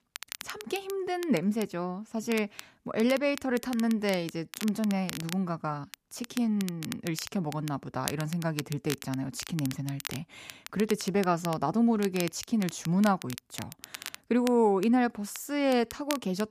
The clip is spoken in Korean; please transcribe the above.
참기 힘든 냄새죠. 사실, 뭐, 엘리베이터를 탔는데, 이제 좀 전에 누군가가 치킨을 시켜 먹었나 보다. 이런 생각이 들때 있잖아요. 치킨 냄새 날 때. 그럴 때 집에 가서 나도 모르게 치킨을 주문하고 있죠. 그리고 이날 버스에 타고